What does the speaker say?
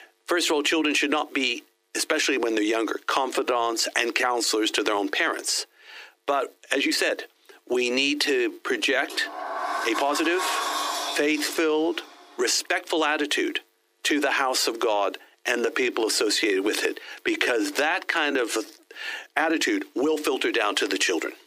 First of all, children should not be, especially when they're younger, confidants and counselors to their own parents. But as you said, we need to project a positive, faith-filled, respectful attitude to the house of God and the people associated with it because that kind of attitude will filter down to the children.